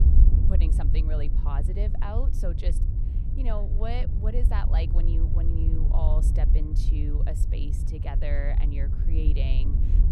putting something really positive out. So just. You know, what what is that like when you when you all step into a space together and you're creating?